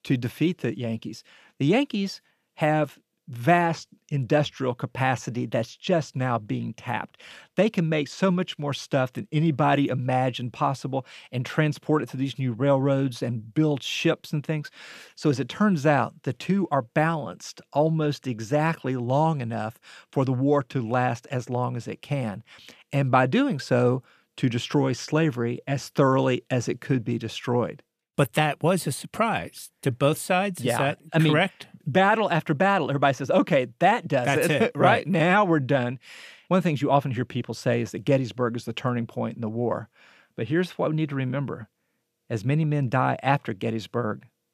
to defeat the Yankees. The Yankees have. Vast industrial capacity that's just now being tapped. They can make so much more stuff than anybody imagined possible and transport it to these new railroads and build ships and things. So, as it turns out, the two are balanced almost exactly long enough for the war to last as long as it can. And by doing so, to destroy slavery as thoroughly as it could be destroyed. But that was a surprise to both sides. Yeah. Is that correct? I mean, Battle after battle, everybody says, Okay, that does That's it, it. Right. right now. We're done. One of the things you often hear people say is that Gettysburg is the turning point in the war, but here's what we need to remember as many men die after Gettysburg